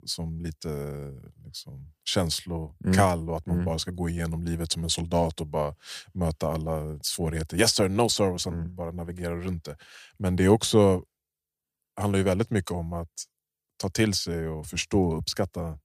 som lite liksom, känslokall mm. och att man mm. bara ska gå igenom livet som en soldat och bara möta alla svårigheter. Yes sir, no sir! Och mm. bara navigera runt det. Men det är också, handlar ju väldigt mycket om att att ta till sig, och förstå och uppskatta